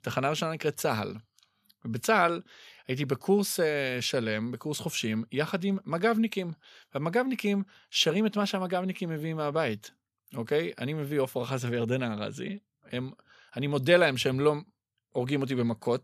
תחנה ראשונה נקראת צה"ל. ובצהל הייתי בקורס אה, שלם, בקורס חופשים, יחד עם מג"בניקים. והמג"בניקים שרים את מה שהמג"בניקים מביאים מהבית, mm-hmm. אוקיי? אני מביא עפרה חזה וירדנה ארזי, אני מודה להם שהם לא... הורגים אותי